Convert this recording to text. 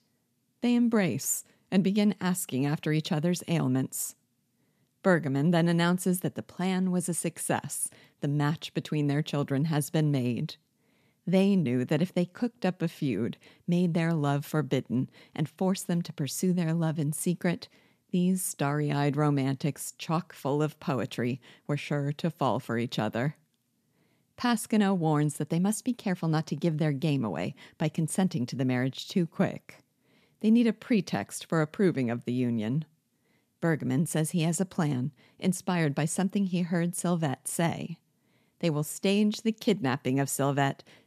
they embrace and begin asking after each other's ailments bergaman then announces that the plan was a success the match between their children has been made. they knew that if they cooked up a feud made their love forbidden and forced them to pursue their love in secret. These starry eyed romantics, chock full of poetry, were sure to fall for each other. Pasquinot warns that they must be careful not to give their game away by consenting to the marriage too quick. They need a pretext for approving of the union. Bergman says he has a plan, inspired by something he heard Sylvette say. They will stage the kidnapping of Sylvette,